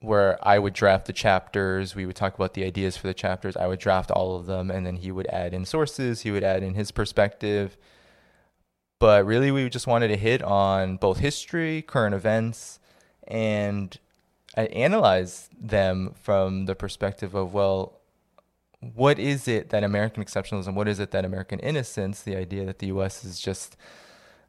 where i would draft the chapters we would talk about the ideas for the chapters i would draft all of them and then he would add in sources he would add in his perspective but really we just wanted to hit on both history current events and I analyze them from the perspective of well, what is it that American exceptionalism, what is it that American innocence, the idea that the US is just